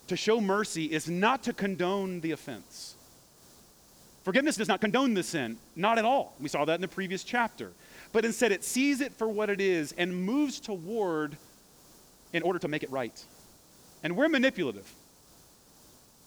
To show mercy is not to condone the offense. Forgiveness does not condone the sin, not at all. We saw that in the previous chapter. But instead, it sees it for what it is and moves toward in order to make it right. And we're manipulative.